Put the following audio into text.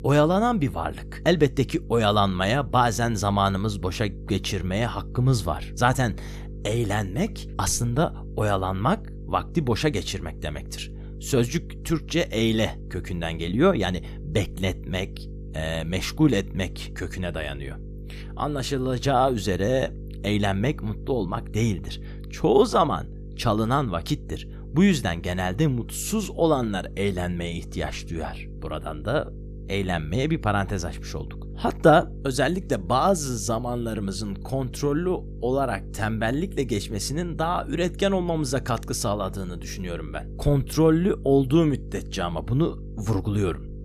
Oyalanan bir varlık. Elbette ki oyalanmaya bazen zamanımız boşa geçirmeye hakkımız var. Zaten eğlenmek aslında oyalanmak Vakti boşa geçirmek demektir. Sözcük Türkçe eyle kökünden geliyor. Yani bekletmek, e, meşgul etmek köküne dayanıyor. Anlaşılacağı üzere eğlenmek mutlu olmak değildir. Çoğu zaman çalınan vakittir. Bu yüzden genelde mutsuz olanlar eğlenmeye ihtiyaç duyar. Buradan da eğlenmeye bir parantez açmış olduk. Hatta özellikle bazı zamanlarımızın kontrollü olarak tembellikle geçmesinin daha üretken olmamıza katkı sağladığını düşünüyorum ben. Kontrollü olduğu müddetçe ama bunu vurguluyorum.